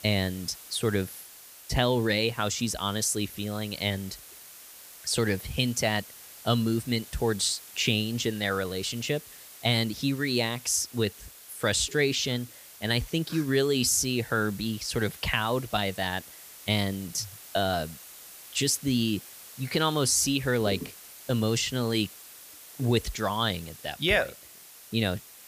and sort of tell Ray how she's honestly feeling and sort of hint at. A movement towards change in their relationship, and he reacts with frustration. And I think you really see her be sort of cowed by that, and uh, just the you can almost see her like emotionally withdrawing at that yeah. point. Yeah, you know,